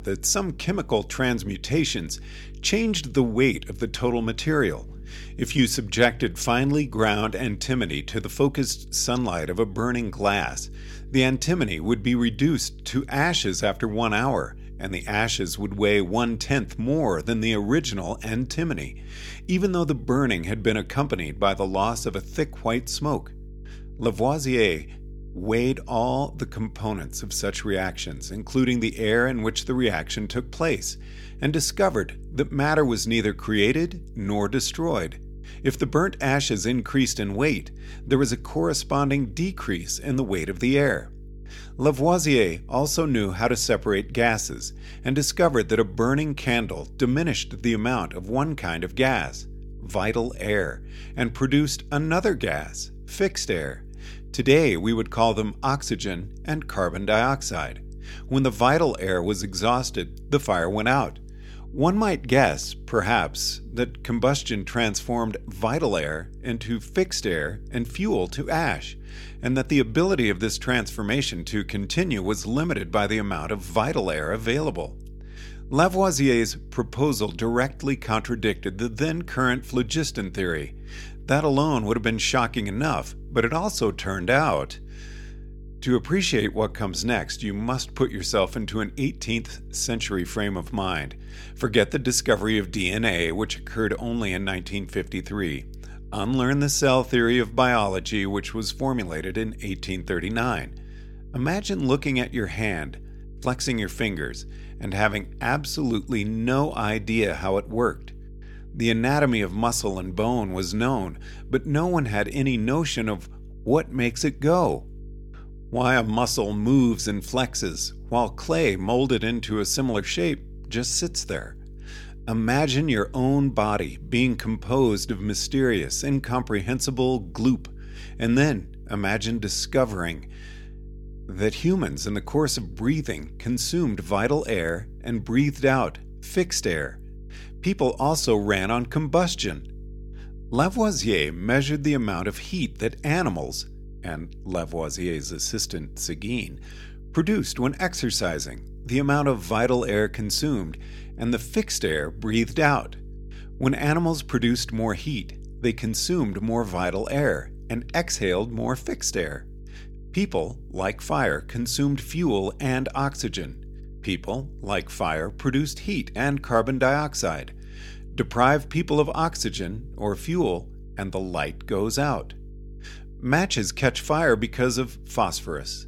that some chemical transmutations changed the weight of the total material. If you subjected finely ground antimony to the focused sunlight of a burning glass, the antimony would be reduced to ashes after one hour, and the ashes would weigh one tenth more than the original antimony, even though the burning had been accompanied by the loss of a thick white smoke. Lavoisier Weighed all the components of such reactions, including the air in which the reaction took place, and discovered that matter was neither created nor destroyed. If the burnt ashes increased in weight, there was a corresponding decrease in the weight of the air. Lavoisier also knew how to separate gases, and discovered that a burning candle diminished the amount of one kind of gas, vital air, and produced another gas, fixed air. Today, we would call them oxygen and carbon dioxide. When the vital air was exhausted, the fire went out. One might guess, perhaps, that combustion transformed vital air into fixed air and fuel to ash, and that the ability of this transformation to continue was limited by the amount of vital air available. Lavoisier's proposal directly contradicted the then current phlogiston theory. That alone would have been shocking enough, but it also turned out. To appreciate what comes next, you must put yourself into an 18th century frame of mind. Forget the discovery of DNA, which occurred only in 1953. Unlearn the cell theory of biology, which was formulated in 1839. Imagine looking at your hand, flexing your fingers, and having absolutely no idea how it worked. The anatomy of muscle and bone was known, but no one had any notion of what makes it go. Why a muscle moves and flexes, while clay, molded into a similar shape, just sits there. Imagine your own body being composed of mysterious, incomprehensible gloop, and then imagine discovering that humans, in the course of breathing, consumed vital air and breathed out fixed air. People also ran on combustion. Lavoisier measured the amount of heat that animals and Lavoisier's assistant Seguin produced when exercising, the amount of vital air consumed, and the fixed air breathed out. When animals produced more heat, they consumed more vital air and exhaled more fixed air. People, like fire, consumed fuel and oxygen people like fire produced heat and carbon dioxide deprive people of oxygen or fuel and the light goes out matches catch fire because of phosphorus